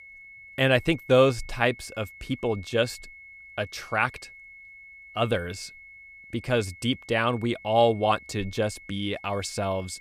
And I think those types of people just attract others because deep down we all want to just be ourselves